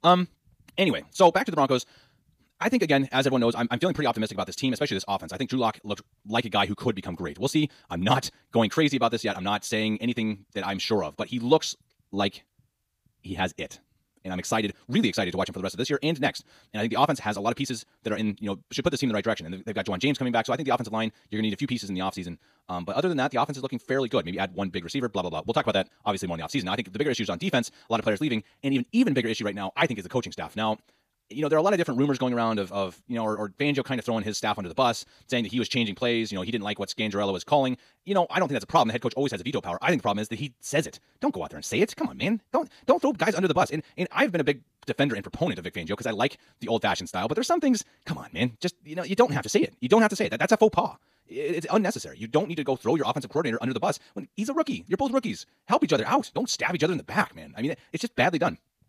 Um, anyway. So back to the Broncos. I think, again, as everyone knows, I'm, I'm feeling pretty optimistic about this team, especially this offense. I think Drew Locke looked like a guy who could become great. We'll see. I'm not going crazy about this yet. I'm not saying anything that I'm sure of, but he looks like he has it. And I'm excited, really excited to watch him for the rest of this year and next. And I think the offense has a lot of pieces. That are in, you know, should put this team in the right direction. And they've, they've got Juwan James coming back. So I think the offensive line, you're going to need a few pieces in the offseason. Um, but other than that, the offense is looking fairly good. Maybe add one big receiver, blah, blah, blah. We'll talk about that, obviously, more in the offseason. Now, I think the bigger issue is on defense, a lot of players leaving. And even even bigger issue right now, I think, is the coaching staff. Now, you know, there are a lot of different rumors going around of, of you know, or, or Fangio kind of throwing his staff under the bus saying that he was changing plays, you know, he didn't like what scandarella was calling. You know, I don't think that's a problem. The head coach always has a veto power. I think the problem is that he says it. Don't go out there and say it. Come on, man. Don't don't throw guys under the bus. And and I've been a big defender and proponent of Vic Fangio cuz I like the old-fashioned style, but there's some things, come on, man. Just you know, you don't have to say it. You don't have to say it. That that's a faux pas. It's unnecessary. You don't need to go throw your offensive coordinator under the bus when he's a rookie. You're both rookies. Help each other out. Don't stab each other in the back, man. I mean, it's just badly done.